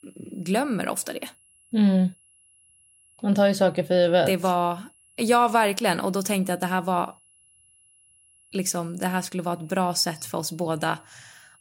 glömmer ofta det. Mm. Man tar ju saker för givet. Var... jag verkligen. Och då tänkte jag att jag Det här var. Liksom, det här skulle vara ett bra sätt för oss båda